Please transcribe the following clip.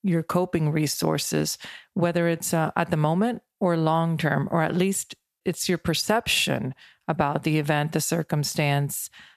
your coping resources, whether it's uh, at the moment or long term, or at least it's your perception about the event, the circumstance